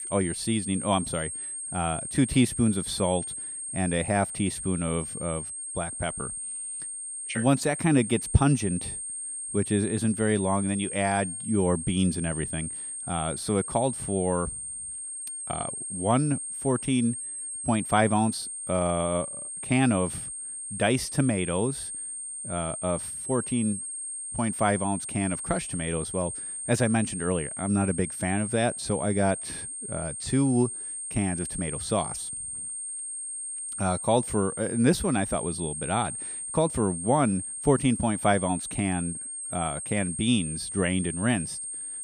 all your seasoning oh i'm sorry uh, two teaspoons of salt and a half teaspoon of of black pepper Sure. Once that kind of gets pungent, which is, isn't very long, then you add your beans and everything. Uh, so it called for uh, one 14.5 ounce uh, can of diced tomatoes, uh, a 14.5 ounce can of crushed tomatoes. Well, as I mentioned earlier, I'm not a big fan of that. So I got uh, two cans of tomato sauce. Uh, called for, and this one I thought was a little bit odd. Called for one 145 ounce can, canned, uh, canned beans drained and rinsed.